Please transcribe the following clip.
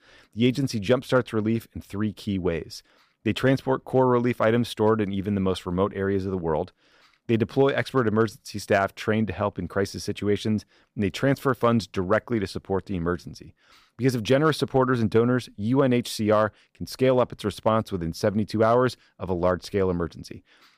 The agency jumpstarts relief in three key ways. They transport core relief items stored in even the most remote areas of the world. They deploy expert emergency staff trained to help in crisis situations, and they transfer funds directly to support the emergency. Because of generous supporters and donors, UNHCR can scale up its response within 72 hours of a large-scale emergency.